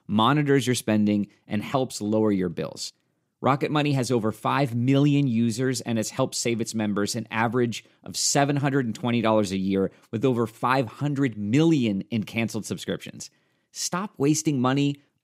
monitors your spending, and helps lower your bills. Rocket Money has over five million users and has helped save its members an average of seven hundred and twenty dollars a year, with over five hundred million in canceled subscriptions. Stop wasting money